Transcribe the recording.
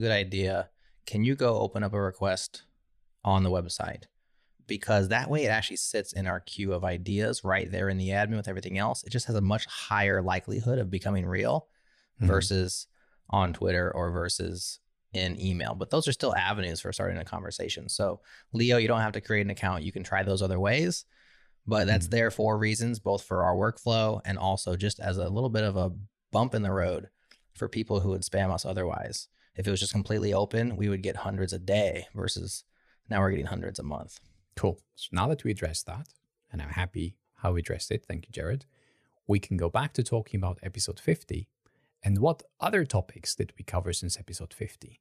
idea. Can you go open up a request on the website? Because that way it actually sits in our queue of ideas right there in the admin with everything else. It just has a much higher likelihood of becoming real mm-hmm. versus on Twitter or versus in email. But those are still avenues for starting a conversation. So, Leo, you don't have to create an account, you can try those other ways. But that's there for reasons, both for our workflow and also just as a little bit of a bump in the road for people who would spam us. Otherwise, if it was just completely open, we would get hundreds a day. Versus now, we're getting hundreds a month. Cool. So now that we addressed that, and I'm happy how we addressed it, thank you, Jared. We can go back to talking about episode fifty and what other topics did we cover since episode fifty?